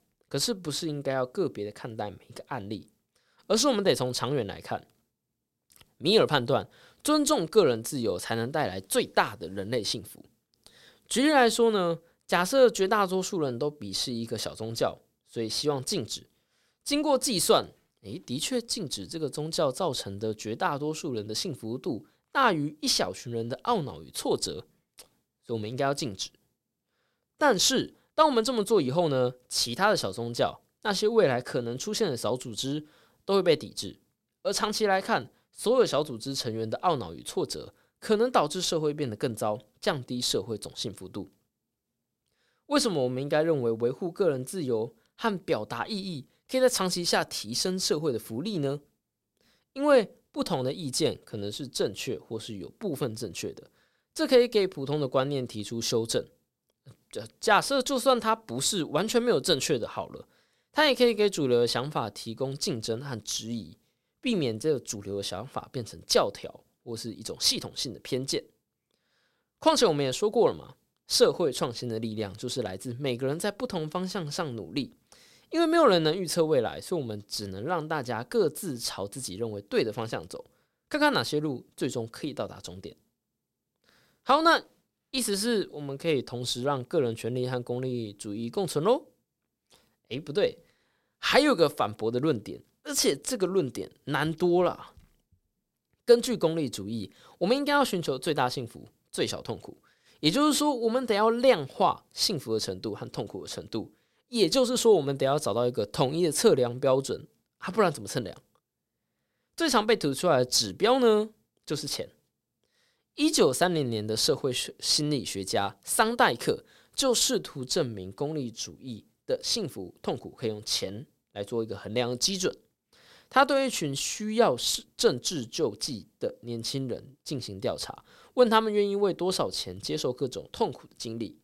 。可是不是应该要个别的看待每一个案例，而是我们得从长远来看。米尔判断，尊重个人自由才能带来最大的人类幸福。举例来说呢，假设绝大多数人都鄙视一个小宗教，所以希望禁止。经过计算。诶，的确，禁止这个宗教造成的绝大多数人的幸福度，大于一小群人的懊恼与挫折，所以我们应该要禁止。但是，当我们这么做以后呢？其他的小宗教，那些未来可能出现的小组织，都会被抵制。而长期来看，所有小组织成员的懊恼与挫折，可能导致社会变得更糟，降低社会总幸福度。为什么我们应该认为维护个人自由？和表达意义，可以在长期下提升社会的福利呢？因为不同的意见可能是正确或是有部分正确的，这可以给普通的观念提出修正。假设就算它不是完全没有正确的好了，它也可以给主流的想法提供竞争和质疑，避免这个主流的想法变成教条或是一种系统性的偏见。况且我们也说过了嘛，社会创新的力量就是来自每个人在不同方向上努力。因为没有人能预测未来，所以我们只能让大家各自朝自己认为对的方向走，看看哪些路最终可以到达终点。好，那意思是我们可以同时让个人权利和功利主义共存喽？哎，不对，还有个反驳的论点，而且这个论点难多了。根据功利主义，我们应该要寻求最大幸福、最小痛苦，也就是说，我们得要量化幸福的程度和痛苦的程度。也就是说，我们得要找到一个统一的测量标准啊，不然怎么测量？最常被吐出来的指标呢，就是钱。一九三零年的社会學心理学家桑代克就试图证明功利主义的幸福痛苦可以用钱来做一个衡量的基准。他对一群需要是政治救济的年轻人进行调查，问他们愿意为多少钱接受各种痛苦的经历